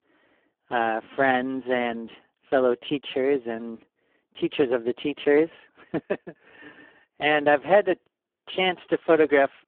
uh, friends and fellow teachers and teachers of the teachers and i've had the chance to photograph